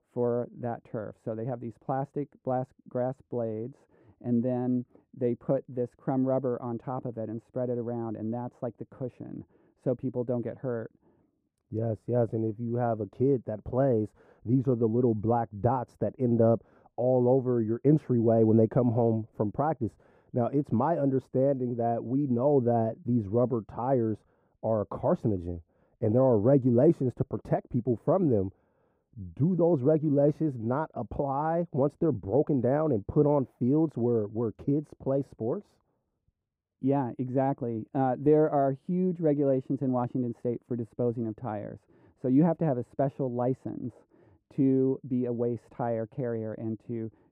for that turf so they have these plastic blast grass blades and then they put this crumb rubber on top of it and spread it around and that's like the cushion so people don't get hurt Yes, yes. And if you have a kid that plays, these are the little black dots that end up all over your entryway when they come home from practice. Now, it's my understanding that we know that these rubber tires are a carcinogen and there are regulations to protect people from them. Do those regulations not apply once they're broken down and put on fields where, where kids play sports? yeah exactly. Uh, there are huge regulations in Washington state for disposing of tires, so you have to have a special license to be a waste tire carrier and to